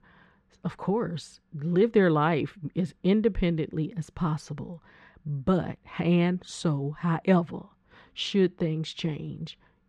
of course, live their life as independently as possible, but and so, however, should things change,